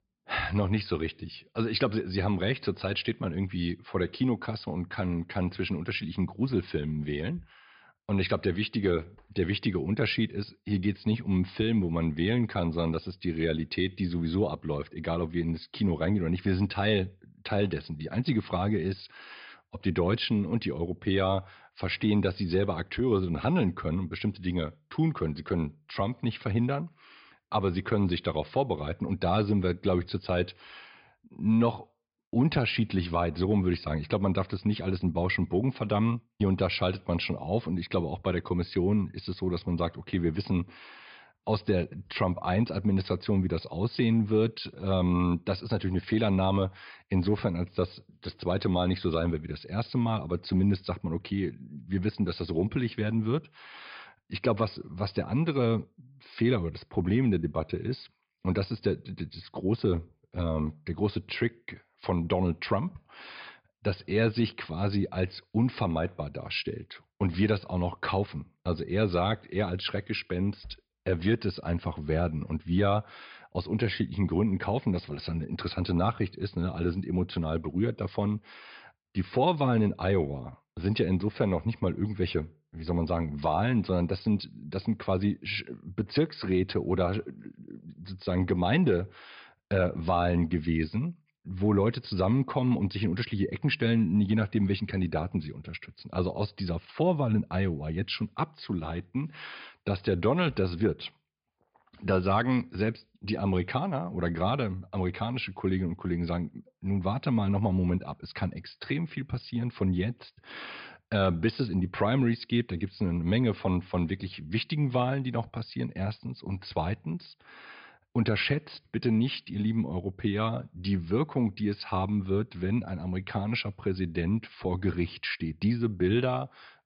Noch nicht so richtig. Also, ich glaube, sie, sie haben recht. Zurzeit steht man irgendwie vor der Kinokasse und kann, kann zwischen unterschiedlichen Gruselfilmen wählen. Und ich glaube, der wichtige, der wichtige Unterschied ist: hier geht es nicht um einen Film, wo man wählen kann, sondern das ist die Realität, die sowieso abläuft, egal ob wir in das Kino reingehen oder nicht. Wir sind Teil, Teil dessen. Die einzige Frage ist, ob die Deutschen und die Europäer verstehen, dass sie selber Akteure sind und handeln können und bestimmte Dinge tun können. Sie können Trump nicht verhindern aber sie können sich darauf vorbereiten. Und da sind wir, glaube ich, zurzeit noch unterschiedlich weit. So rum würde ich sagen, ich glaube, man darf das nicht alles in Bausch und Bogen verdammen. Hier und da schaltet man schon auf. Und ich glaube, auch bei der Kommission ist es so, dass man sagt, okay, wir wissen aus der Trump-1-Administration, wie das aussehen wird. Das ist natürlich eine Fehlannahme, insofern als das das zweite Mal nicht so sein wird wie das erste Mal. Aber zumindest sagt man, okay, wir wissen, dass das rumpelig werden wird. Ich glaube, was was der andere Fehler oder das Problem in der Debatte ist, und das ist der, der das große äh, der große Trick von Donald Trump, dass er sich quasi als unvermeidbar darstellt und wir das auch noch kaufen. Also er sagt er als Schreckgespenst, er wird es einfach werden und wir aus unterschiedlichen Gründen kaufen das, weil es eine interessante Nachricht ist. Ne? Alle sind emotional berührt davon. Die Vorwahlen in Iowa sind ja insofern noch nicht mal irgendwelche. Wie soll man sagen, Wahlen, sondern das sind, das sind quasi Bezirksräte oder sozusagen Gemeindewahlen gewesen, wo Leute zusammenkommen und sich in unterschiedliche Ecken stellen, je nachdem, welchen Kandidaten sie unterstützen. Also aus dieser Vorwahl in Iowa jetzt schon abzuleiten, dass der Donald das wird. Da sagen selbst die Amerikaner oder gerade amerikanische Kolleginnen und Kollegen sagen: Nun warte mal noch mal einen Moment ab, es kann extrem viel passieren von jetzt. Bis es in die Primaries geht, da gibt es eine Menge von, von wirklich wichtigen Wahlen, die noch passieren, erstens. Und zweitens, unterschätzt bitte nicht, ihr lieben Europäer, die Wirkung, die es haben wird, wenn ein amerikanischer Präsident vor Gericht steht. Diese Bilder